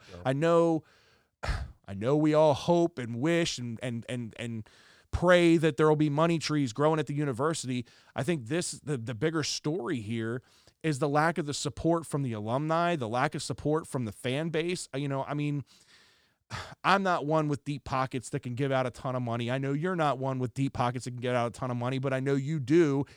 No. I know. I know we all hope and wish and and and and pray that there'll be money trees growing at the university. I think this the the bigger story here is the lack of the support from the alumni, the lack of support from the fan base. You know, I mean I'm not one with deep pockets that can give out a ton of money. I know you're not one with deep pockets that can get out a ton of money, but I know you do